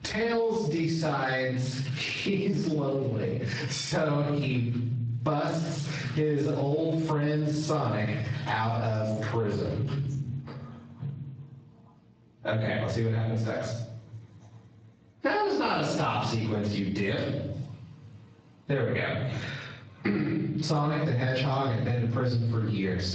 Tails decides he's lonely so he busts his old friend Sonic out of prison okay we'll see what happens next that is not a stop sequence you dip there we go. Sonic the Hedgehog had been in prison for years.